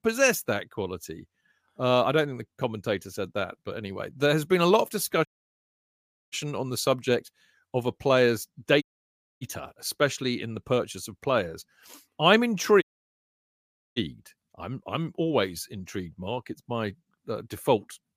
possess that quality. Uh, I don't think the commentator said that, but anyway, there has been a lot of discussion on the subject of a player's data, especially in the purchase of players. I'm intrigued. I'm I'm always intrigued, Mark. It's my uh, default